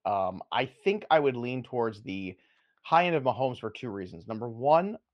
Um, I think I would lean towards the high end of Mahomes for two reasons. Number one,